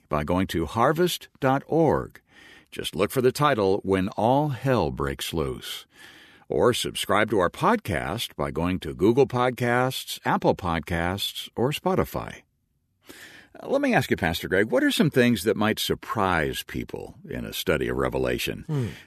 by going to harvest.org. Just look for the title when all hell breaks loose. Or subscribe to our podcast by going to Google Podcasts, Apple Podcasts, or Spotify. Let me ask you, Pastor Greg, what are some things that might surprise people in a study of Revelation?